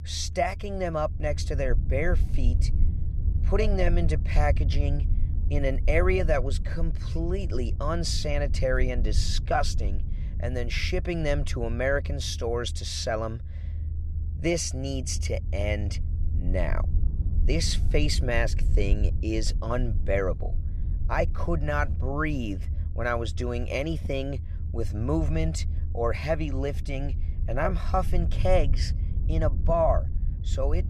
stacking them up next to their bare feet putting them into packaging in an area that was completely unsanitary and disgusting and then shipping them to american stores to sell them this needs to end now this face mask thing is unbearable i could not breathe when i was doing anything with movement or heavy lifting and i'm huffing kegs in a bar so it